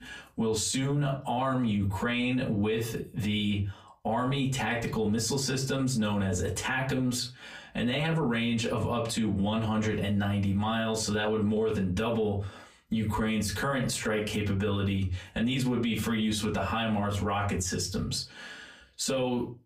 will soon arm Ukraine with the army tactical missile systems known as ATACMs and they have a range of up to 190 miles so that would more than double Ukraine's current strike capability and these would be for use with the HIMARS rocket systems. So